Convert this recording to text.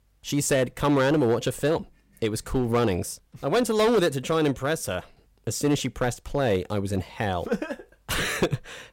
She said, come round and we'll watch a film. It was cool runnings. I went along with it to try and impress her. As soon as she pressed play, I was in hell.